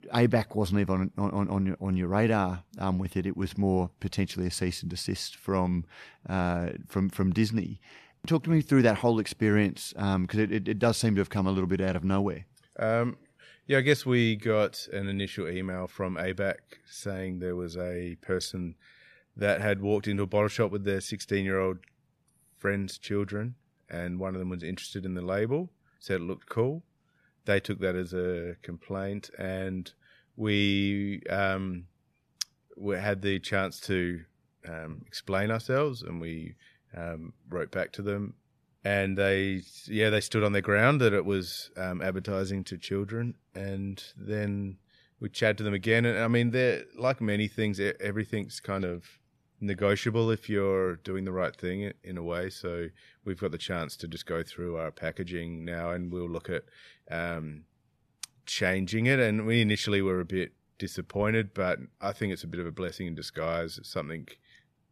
ABAC wasn't even on, on, on, on, your, on your radar um, with it. It was more potentially a cease and desist from, uh, from, from Disney. Talk to me through that whole experience because um, it, it, it does seem to have come a little bit out of nowhere. Um, yeah, I guess we got an initial email from ABAC saying there was a person that had walked into a bottle shop with their 16 year old friend's children and one of them was interested in the label, said it looked cool. They took that as a complaint and we, um, we had the chance to um, explain ourselves and we um, wrote back to them and they, yeah, they stood on their ground that it was um, advertising to children and then we chatted to them again and I mean, they're like many things, everything's kind of, negotiable if you're doing the right thing in a way. so we've got the chance to just go through our packaging now and we'll look at um, changing it. and we initially were a bit disappointed, but I think it's a bit of a blessing in disguise. It's something